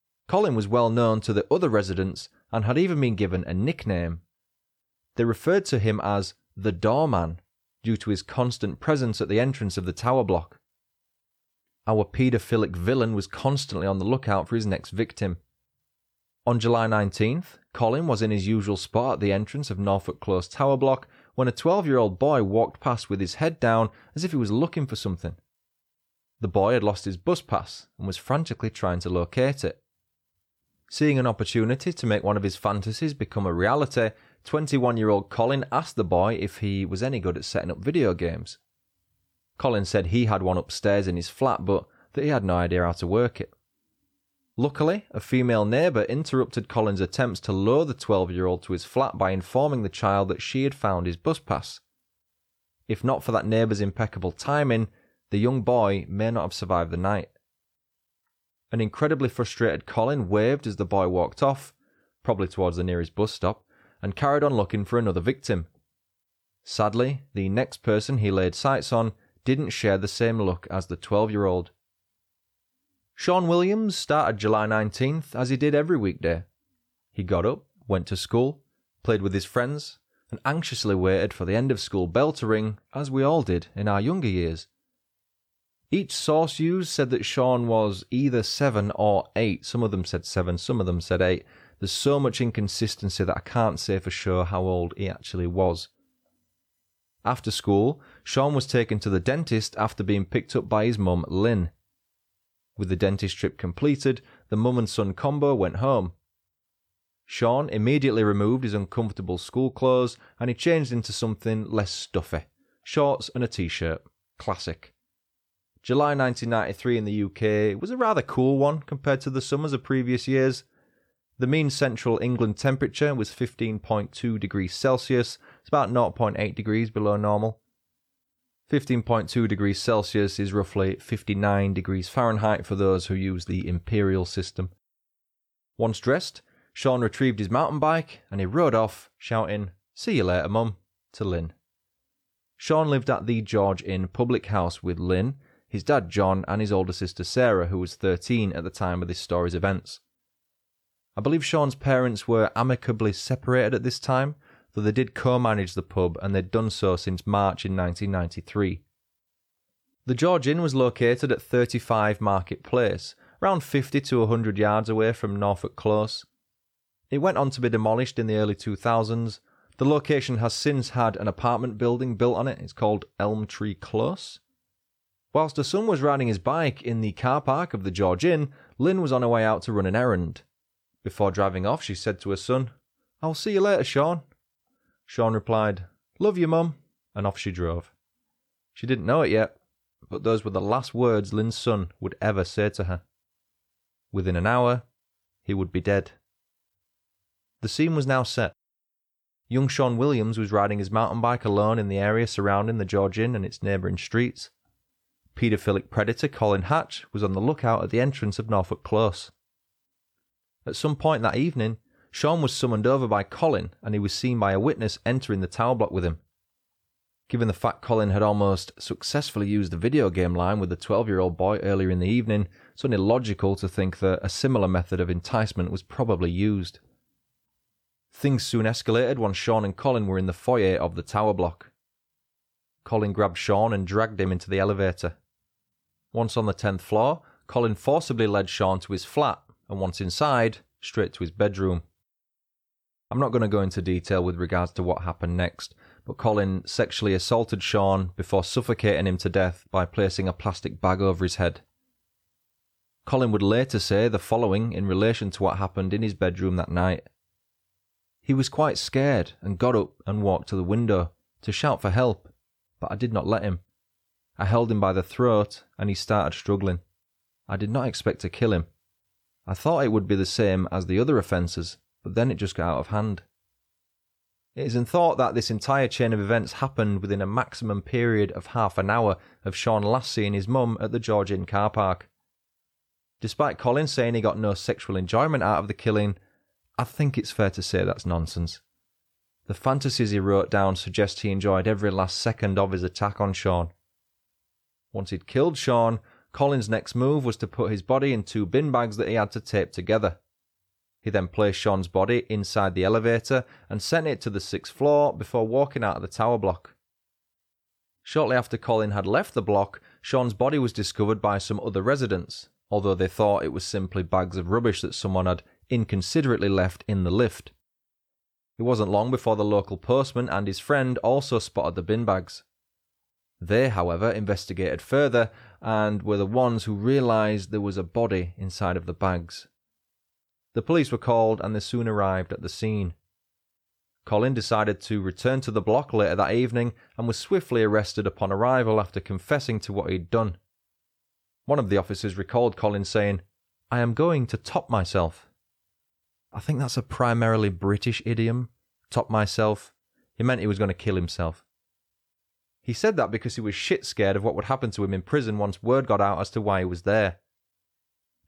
Colin was well known to the other residents and had even been given a nickname. They referred to him as the Doorman due to his constant presence at the entrance of the tower block. Our paedophilic villain was constantly on the lookout for his next victim. On July 19th, Colin was in his usual spot at the entrance of Norfolk Close Tower Block when a 12-year-old boy walked past with his head down as if he was looking for something. The boy had lost his bus pass and was frantically trying to locate it. Seeing an opportunity to make one of his fantasies become a reality, 21-year-old Colin asked the boy if he was any good at setting up video games. Colin said he had one upstairs in his flat but that he had no idea how to work it. Luckily, a female neighbour interrupted Colin's attempts to lure the 12-year-old to his flat by informing the child that she had found his bus pass. If not for that neighbour's impeccable timing, the young boy may not have survived the night. An incredibly frustrated Colin waved as the boy walked off, probably towards the nearest bus stop, and carried on looking for another victim. Sadly, the next person he laid sights on didn't share the same look as the 12-year-old. Sean Williams started July 19th as he did every weekday. He got up, went to school, played with his friends, and anxiously waited for the end of school bell to ring as we all did in our younger years. Each source used said that Sean was either seven or eight. Some of them said seven, some of them said eight. There's so much inconsistency that I can't say for sure how old he actually was. After school, Sean was taken to the dentist after being picked up by his mum, Lynn. With the dentist trip completed, the mum and son combo went home. Sean immediately removed his uncomfortable school clothes and he changed into something less stuffy. Shorts and a t-shirt. Classic. July 1993 in the UK was a rather cool one compared to the summers of previous years. The mean central England temperature was 15.2 degrees Celsius. It's about 0.8 degrees below normal. 15.2 degrees Celsius is roughly 59 degrees Fahrenheit for those who use the imperial system. Once dressed, Sean retrieved his mountain bike and he rode off, shouting, See you later, Mum, to Lynn. Sean lived at the George Inn public house with Lynn, his dad John, and his older sister Sarah, who was 13 at the time of this story's events. I believe Sean's parents were amicably separated at this time. Though they did co-manage the pub and they'd done so since March in 1993. The George Inn was located at 35 Market Place, around 50 to 100 yards away from Norfolk Close. It went on to be demolished in the early 2000s. The location has since had an apartment building built on it. It's called Elm Tree Close. Whilst her son was riding his bike in the car park of the George Inn, Lynn was on her way out to run an errand. Before driving off, she said to her son, I'll see you later, Sean. Sean replied, Love you, Mum, and off she drove. She didn't know it yet, but those were the last words Lynn's son would ever say to her. Within an hour, he would be dead. The scene was now set. Young Sean Williams was riding his mountain bike alone in the area surrounding the George Inn and its neighbouring streets. Paedophilic predator Colin Hatch was on the lookout at the entrance of Norfolk Close. At some point that evening, Sean was summoned over by Colin and he was seen by a witness entering the tower block with him. Given the fact Colin had almost successfully used the video game line with the 12-year-old boy earlier in the evening, it's only logical to think that a similar method of enticement was probably used. Things soon escalated once Sean and Colin were in the foyer of the tower block. Colin grabbed Sean and dragged him into the elevator. Once on the 10th floor, Colin forcibly led Sean to his flat and once inside, straight to his bedroom. I'm not going to go into detail with regards to what happened next, but Colin sexually assaulted Sean before suffocating him to death by placing a plastic bag over his head. Colin would later say the following in relation to what happened in his bedroom that night. He was quite scared and got up and walked to the window to shout for help, but I did not let him. I held him by the throat and he started struggling. I did not expect to kill him. I thought it would be the same as the other offences. But then it just got out of hand. It is in thought that this entire chain of events happened within a maximum period of half an hour of Sean last seeing his mum at the George Inn car park. Despite Colin saying he got no sexual enjoyment out of the killing, I think it's fair to say that's nonsense. The fantasies he wrote down suggest he enjoyed every last second of his attack on Sean. Once he'd killed Sean, Colin's next move was to put his body in two bin bags that he had to tape together. He then placed Sean's body inside the elevator and sent it to the sixth floor before walking out of the tower block. Shortly after Colin had left the block, Sean's body was discovered by some other residents, although they thought it was simply bags of rubbish that someone had inconsiderately left in the lift. It wasn't long before the local postman and his friend also spotted the bin bags. They, however, investigated further and were the ones who realised there was a body inside of the bags. The police were called and they soon arrived at the scene. Colin decided to return to the block later that evening and was swiftly arrested upon arrival after confessing to what he'd done. One of the officers recalled Colin saying, I am going to top myself. I think that's a primarily British idiom. Top myself. He meant he was going to kill himself. He said that because he was shit scared of what would happen to him in prison once word got out as to why he was there.